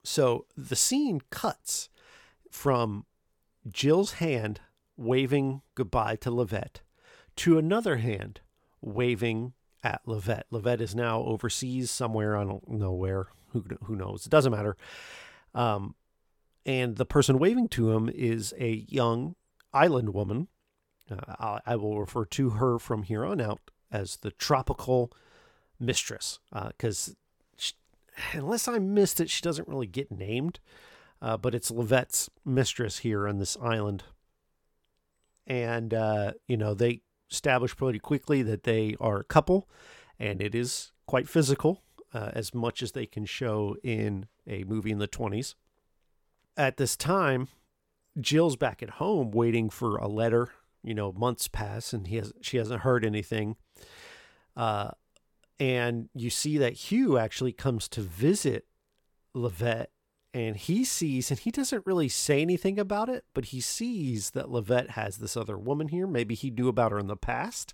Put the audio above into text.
So the scene cuts from Jill's hand waving goodbye to Levette to another hand waving at Levette. Levette is now overseas somewhere. I don't know where. Who, who knows? It doesn't matter. Um, and the person waving to him is a young island woman. Uh, I, I will refer to her from here on out as the tropical. Mistress, because uh, unless I missed it, she doesn't really get named, uh, but it's Levette's mistress here on this island. And, uh, you know, they establish pretty quickly that they are a couple, and it is quite physical, uh, as much as they can show in a movie in the 20s. At this time, Jill's back at home waiting for a letter, you know, months pass and he has she hasn't heard anything. Uh, and you see that Hugh actually comes to visit Levette and he sees, and he doesn't really say anything about it, but he sees that Lavette has this other woman here. Maybe he knew about her in the past.